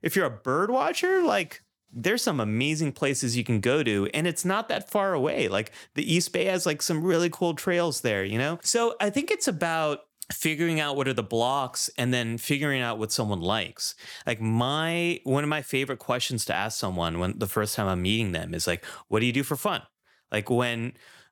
if you're a bird watcher, like there's some amazing places you can go to and it's not that far away like the East Bay has like some really cool trails there you know so i think it's about figuring out what are the blocks and then figuring out what someone likes like my one of my favorite questions to ask someone when the first time i'm meeting them is like what do you do for fun like when